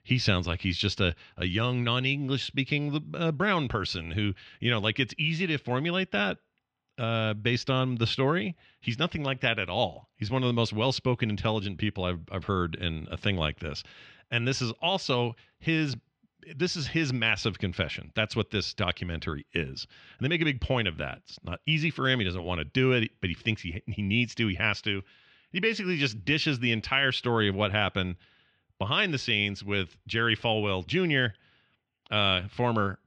he sounds like he's just a a young non English speaking uh, brown person who you know, like it's easy to formulate that. Uh, based on the story, he's nothing like that at all. He's one of the most well spoken intelligent people i've I've heard in a thing like this. And this is also his this is his massive confession. That's what this documentary is. and they make a big point of that. It's not easy for him. He doesn't want to do it, but he thinks he he needs to. he has to. And he basically just dishes the entire story of what happened behind the scenes with Jerry Falwell Jr uh former